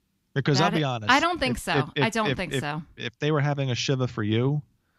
because that I'll is... be honest, I don't think if, so. If, if, I don't if, think if, so. If, if they were having a shiva for you